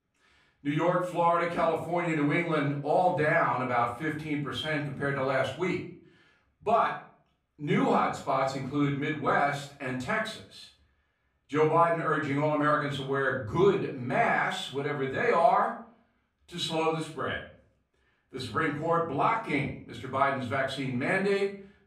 New York, Florida, California, New England, all down about 15% compared to last week. But new hotspots include Midwest and Texas. Joe Biden urging all Americans to wear good masks, whatever they are, to slow the spread. The Supreme Court blocking Mr. Biden's vaccine mandate